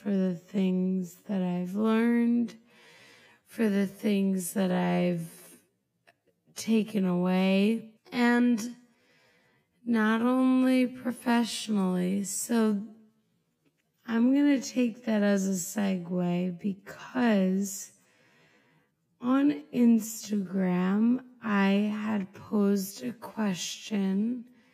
the things that I've learned, for the things that I've taken away, and not only professionally. So, I'm gonna take that as a segue because on Instagram, I had posed a question